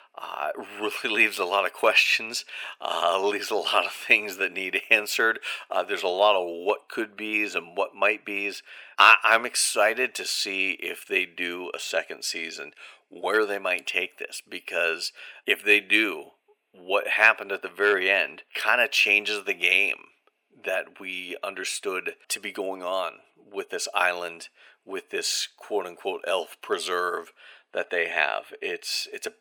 Uh, really leaves a lot of questions, uh, leaves a lot of things that need answered. Uh, there's a lot of what could be's and what might be's. I, I'm excited to see if they do a second season, where they might take this, because if they do, what happened at the very end kind of changes the game that we understood to be going on with this island, with this quote unquote elf preserve that they have. It's it's a